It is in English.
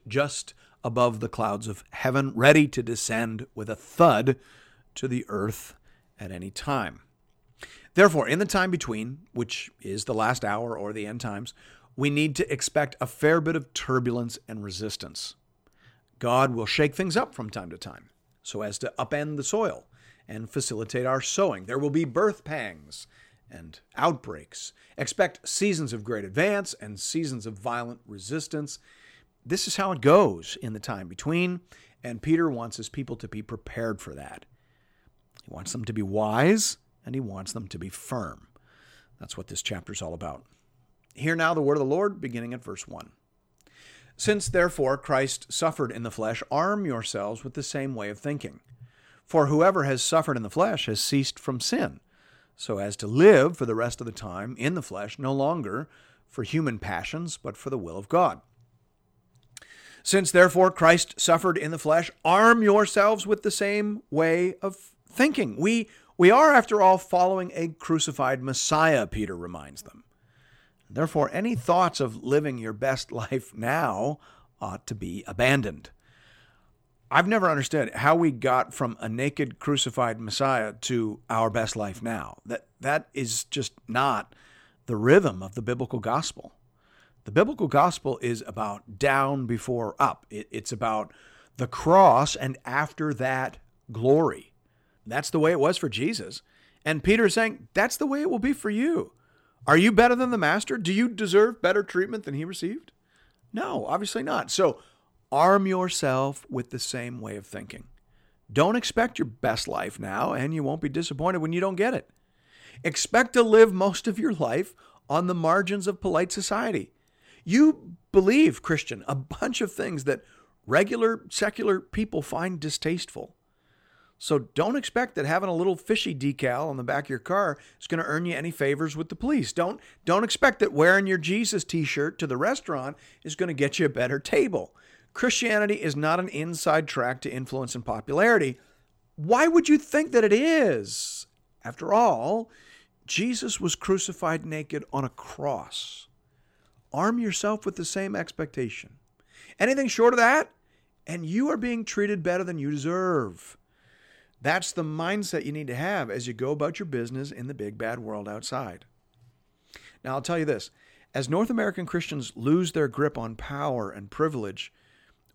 just above the clouds of heaven, ready to descend with a thud to the earth at any time. Therefore, in the time between, which is the last hour or the end times, we need to expect a fair bit of turbulence and resistance. God will shake things up from time to time so as to upend the soil. And facilitate our sowing. There will be birth pangs and outbreaks. Expect seasons of great advance and seasons of violent resistance. This is how it goes in the time between, and Peter wants his people to be prepared for that. He wants them to be wise and he wants them to be firm. That's what this chapter is all about. Hear now the word of the Lord, beginning at verse 1. Since, therefore, Christ suffered in the flesh, arm yourselves with the same way of thinking. For whoever has suffered in the flesh has ceased from sin, so as to live for the rest of the time in the flesh, no longer for human passions, but for the will of God. Since, therefore, Christ suffered in the flesh, arm yourselves with the same way of thinking. We, we are, after all, following a crucified Messiah, Peter reminds them. Therefore, any thoughts of living your best life now ought to be abandoned i've never understood how we got from a naked crucified messiah to our best life now that that is just not the rhythm of the biblical gospel the biblical gospel is about down before up it, it's about the cross and after that glory. that's the way it was for jesus and peter is saying that's the way it will be for you are you better than the master do you deserve better treatment than he received no obviously not so. Arm yourself with the same way of thinking. Don't expect your best life now and you won't be disappointed when you don't get it. Expect to live most of your life on the margins of polite society. You believe Christian a bunch of things that regular secular people find distasteful. So don't expect that having a little fishy decal on the back of your car is going to earn you any favors with the police. Don't don't expect that wearing your Jesus t-shirt to the restaurant is going to get you a better table. Christianity is not an inside track to influence and popularity. Why would you think that it is? After all, Jesus was crucified naked on a cross. Arm yourself with the same expectation. Anything short of that, and you are being treated better than you deserve. That's the mindset you need to have as you go about your business in the big bad world outside. Now, I'll tell you this as North American Christians lose their grip on power and privilege,